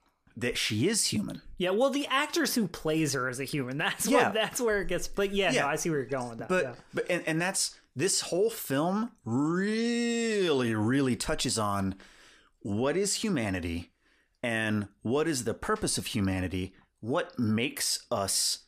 that she is human yeah well the actors who plays her as a human that's, yeah. why, that's where it gets but yeah, yeah. No, i see where you're going with that but, yeah. but, and, and that's this whole film really really touches on what is humanity and what is the purpose of humanity what makes us